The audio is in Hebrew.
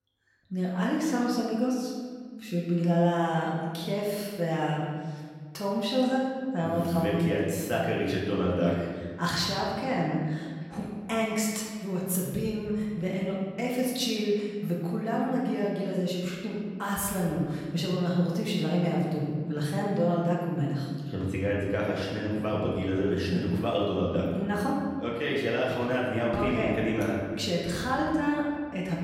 נראה לי סלוס אמיגוס, פשוט בגלל הכיף והתום של זה. זה היה מאוד וכי את סאקרית של דונלד דאק. עכשיו כן. הוא אנגסט, והוא עצבים, ואין לו אפס צ'יל, וכולנו מגיע לגיל הזה שפשוט נמ... אס לנו וש... ואנחנו רוצים שדברים יעבדו ולכן דונלד דק הוא מלך. שמציגה את זה ככה שנינו כבר בגיל הזה ושנינו כבר דונלד דק. נכון. אוקיי שאלה אחרונה תנהיה אוקיי. אופטימית קדימה. כשהתחלת את